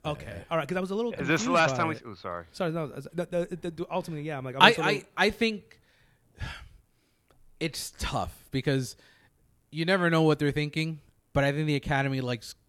Yeah, yeah. All right, because I was a little is confused Is this the last time we – oh, sorry. Sorry, no, no, no, no. Ultimately, yeah, I'm like I'm – I, like... I, I think it's tough because you never know what they're thinking, but I think the Academy likes